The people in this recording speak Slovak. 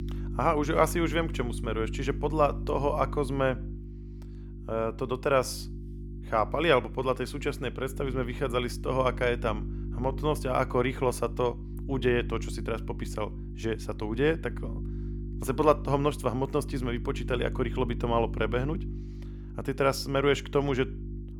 Aha, už, asi už viem, k čemu smeruješ. Čiže podľa toho, ako sme to doteraz chápali, alebo podľa tej súčasnej predstavy sme vychádzali z toho, aká je tam hmotnosť a ako rýchlo sa to udeje, to, čo si teraz popísal, že sa to udeje, tak Zase podľa toho množstva hmotnosti sme vypočítali, ako rýchlo by to malo prebehnúť. A ty teraz smeruješ k tomu, že